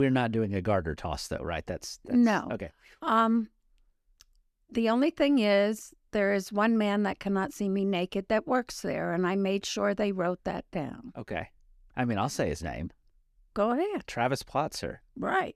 not doing a garter toss though right that's, that's no okay um, the only thing is there is one man that cannot see me naked that works there and i made sure they wrote that down okay I mean, I'll say his name. Go ahead. Travis Plotzer.